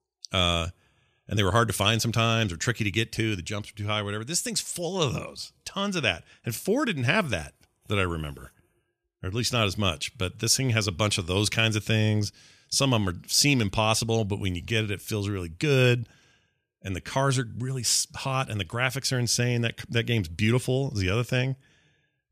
uh, and they were hard to find sometimes or tricky to get to. The jumps were too high, whatever. This thing's full of those, tons of that. And four didn't have that that I remember, or at least not as much. But this thing has a bunch of those kinds of things. Some of them seem impossible, but when you get it, it feels really good. and the cars are really hot and the graphics are insane. that, that game's beautiful, is the other thing.